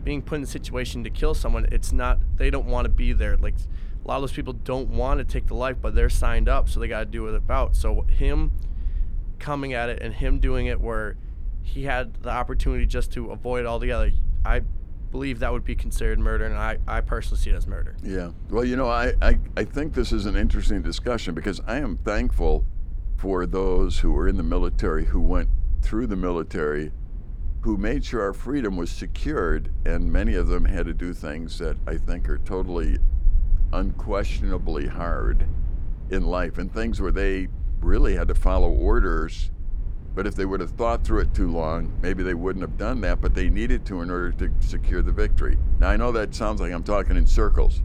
being put in a situation to kill someone, it's not they don't want to be there. Like a lot of those people don't want to take the life, but they're signed up, so they got to do what about? So him coming at it and him doing it, where he had the opportunity just to avoid all the other, I believe that would be considered murder, and I, I personally see it as murder. Yeah. Well, you know, I, I I think this is an interesting discussion because I am thankful for those who are in the military who went. Through the military, who made sure our freedom was secured. And many of them had to do things that I think are totally unquestionably hard in life and things where they really had to follow orders. But if they would have thought through it too long, maybe they wouldn't have done that. But they needed to in order to secure the victory. Now, I know that sounds like I'm talking in circles,